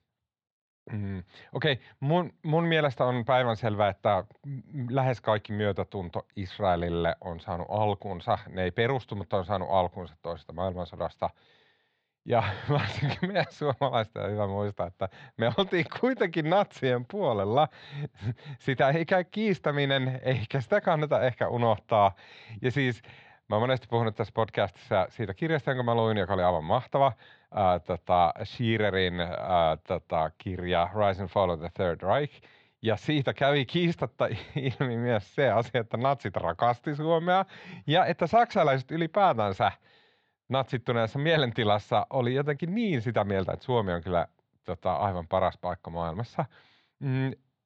Mm, Okei, okay. mun, mun, mielestä on päivän selvää, että lähes kaikki myötätunto Israelille on saanut alkunsa. Ne ei perustu, mutta on saanut alkunsa toisesta maailmansodasta. Ja varsinkin meidän suomalaista on hyvä muistaa, että me oltiin kuitenkin natsien puolella. Sitä ei käy kiistäminen, eikä sitä kannata ehkä unohtaa. Ja siis Mä oon monesti puhunut tässä podcastissa siitä kirjasta, jonka mä luin, joka oli aivan mahtava. Ää, tota, ää, tota, kirja Rise and Fall of the Third Reich. Ja siitä kävi kiistatta ilmi myös se asia, että natsit rakasti Suomea. Ja että saksalaiset ylipäätänsä natsittuneessa mielentilassa oli jotenkin niin sitä mieltä, että Suomi on kyllä tota, aivan paras paikka maailmassa. Mm,